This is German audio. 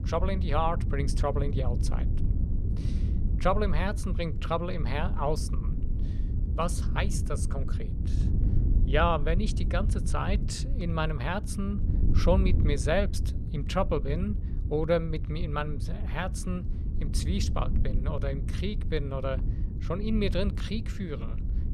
Trouble in the Heart brings Trouble in the Outside. Trouble im Herzen bringt Trouble im Her- Außen. Was heißt das konkret? Ja, wenn ich die ganze Zeit in meinem Herzen schon mit mir selbst im Trouble bin oder mit mir in meinem Herzen im Zwiespalt bin oder im Krieg bin oder schon in mir drin Krieg führe,